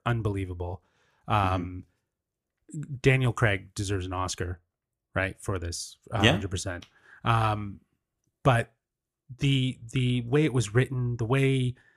unbelievable mm-hmm. um daniel craig deserves an oscar right for this uh, yeah. 100% um but the the way it was written the way